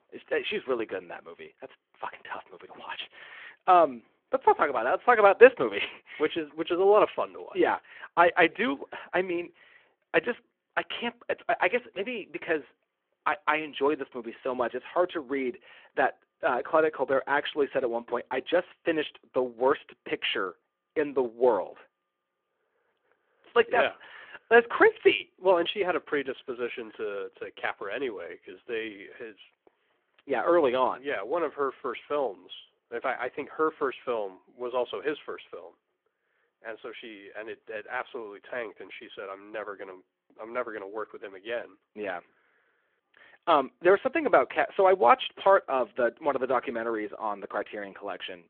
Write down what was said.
she's really good in that movie. That's a fucking tough movie to watch. Um, let's not talk about that. Let's talk about this movie, which is which is a lot of fun to watch. Yeah, I, I do. I mean, I just I can't. It's I guess maybe because. I, I enjoy this movie so much. It's hard to read that uh, Claudette Colbert actually said at one point, "I just finished the worst picture in the world." Like that's yeah. that's crazy. Well, and she had a predisposition to to her anyway because they his yeah early on yeah one of her first films. In fact, I think her first film was also his first film, and so she and it it absolutely tanked. And she said, "I'm never gonna I'm never gonna work with him again." Yeah. Um, there was something about Cap, so I watched part of the one of the documentaries on the Criterion Collection,